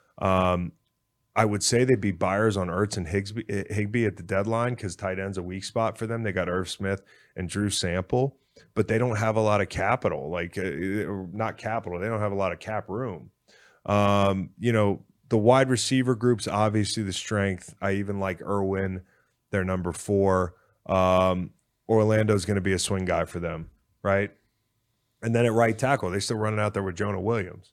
I would say they'd be buyers on Ertz and Higsby, Higby at the deadline because tight ends a weak spot for them. They got Irv Smith and Drew Sample, but they don't have a lot of capital, like, uh, not capital, they don't have a lot of cap room. Um, you know, the wide receiver groups obviously the strength. I even like Irwin, they're number four. Um, Orlando's going to be a swing guy for them, right? And then at right tackle, they still running out there with Jonah Williams.